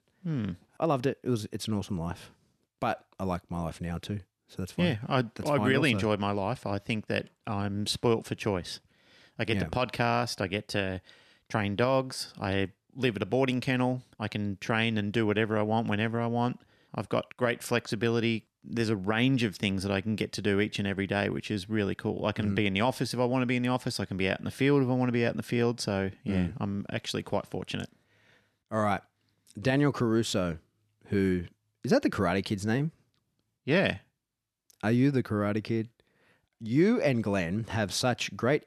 Hmm. I loved it. it. was it's an awesome life, but I like my life now too. So that's fine. Yeah, I that's I fine really also. enjoy my life. I think that I'm spoilt for choice. I get yeah. to podcast. I get to train dogs. I live at a boarding kennel. I can train and do whatever I want whenever I want. I've got great flexibility. There's a range of things that I can get to do each and every day, which is really cool. I can mm. be in the office if I want to be in the office. I can be out in the field if I want to be out in the field. So, yeah, mm. I'm actually quite fortunate. All right. Daniel Caruso, who is that the Karate Kid's name? Yeah. Are you the Karate Kid? You and Glenn have such great